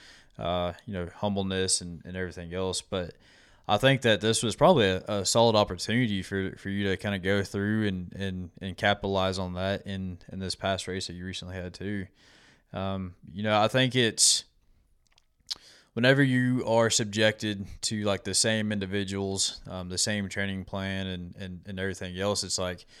you know, humbleness and, and everything else. But I think that this was probably a, a solid opportunity for for you to kind of go through and, and and capitalize on that in, in this past race that you recently had, too. Um, you know, I think it's whenever you are subjected to like the same individuals, um, the same training plan, and, and, and everything else, it's like,